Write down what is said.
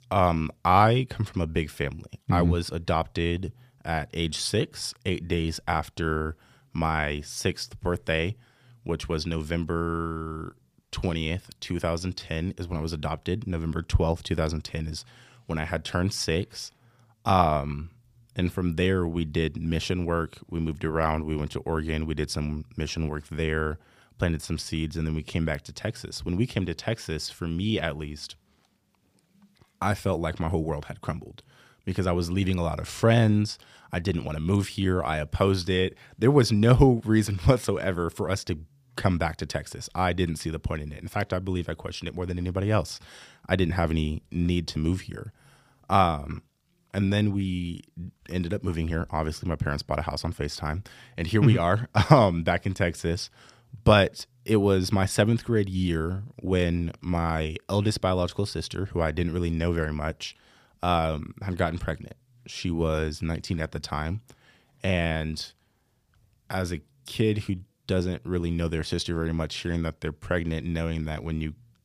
Um I come from a big family. Mm-hmm. I was adopted at age 6, 8 days after my 6th birthday, which was November 20th, 2010 is when I was adopted. November 12th, 2010 is when I had turned 6. Um and from there, we did mission work. We moved around. We went to Oregon. We did some mission work there, planted some seeds, and then we came back to Texas. When we came to Texas, for me at least, I felt like my whole world had crumbled because I was leaving a lot of friends. I didn't want to move here. I opposed it. There was no reason whatsoever for us to come back to Texas. I didn't see the point in it. In fact, I believe I questioned it more than anybody else. I didn't have any need to move here. Um, and then we ended up moving here. Obviously, my parents bought a house on FaceTime, and here we are um, back in Texas. But it was my seventh grade year when my eldest biological sister, who I didn't really know very much, um, had gotten pregnant. She was 19 at the time. And as a kid who doesn't really know their sister very much, hearing that they're pregnant, knowing that when you